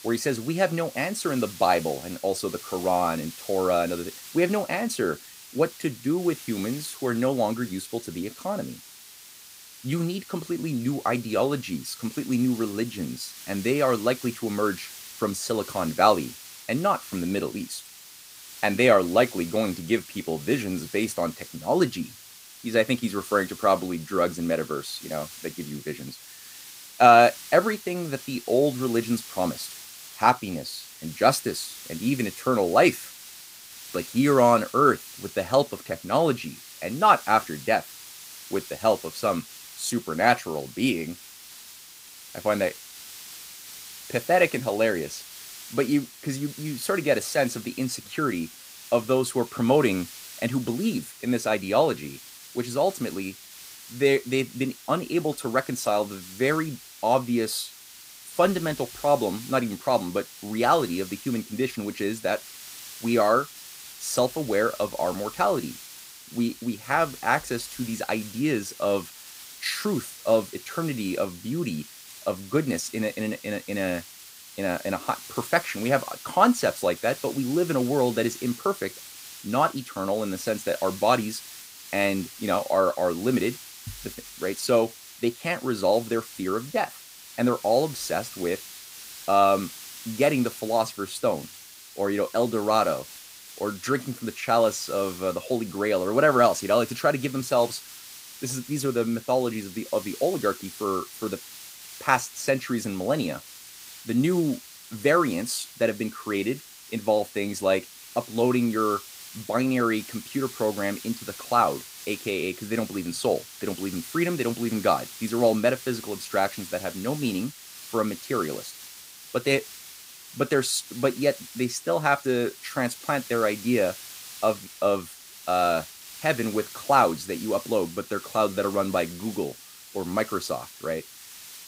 where he says, We have no answer in the Bible and also the Quran and Torah and other things. We have no answer what to do with humans who are no longer useful to the economy. You need completely new ideologies, completely new religions, and they are likely to emerge from Silicon Valley and not from the Middle East. And they are likely going to give people visions based on technology. He's, I think, he's referring to probably drugs and metaverse, you know, that give you visions. Uh, everything that the old religions promised—happiness and justice and even eternal life—but here on Earth, with the help of technology, and not after death, with the help of some supernatural being. I find that pathetic and hilarious but you cuz you, you sort of get a sense of the insecurity of those who are promoting and who believe in this ideology which is ultimately they they've been unable to reconcile the very obvious fundamental problem not even problem but reality of the human condition which is that we are self-aware of our mortality we we have access to these ideas of truth of eternity of beauty of goodness in in a, in in a, in a, in a in a in a hot perfection, we have concepts like that, but we live in a world that is imperfect, not eternal in the sense that our bodies, and you know, are are limited, right? So they can't resolve their fear of death, and they're all obsessed with, um, getting the philosopher's stone, or you know, El Dorado, or drinking from the chalice of uh, the Holy Grail, or whatever else you know, like to try to give themselves. This is these are the mythologies of the of the oligarchy for for the past centuries and millennia the new variants that have been created involve things like uploading your binary computer program into the cloud aka because they don't believe in soul they don't believe in freedom they don't believe in god these are all metaphysical abstractions that have no meaning for a materialist but they but there's but yet they still have to transplant their idea of of uh heaven with clouds that you upload but they're clouds that are run by google or microsoft right